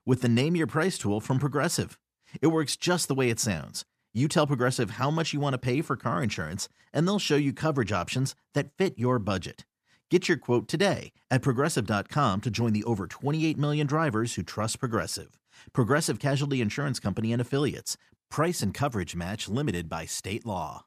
with the Name Your Price tool from Progressive. It works just the way it sounds. You tell Progressive how much you want to pay for car insurance, and they'll show you coverage options that fit your budget. Get your quote today at progressive.com to join the over 28 million drivers who trust Progressive. Progressive Casualty Insurance Company and Affiliates. Price and coverage match limited by state law.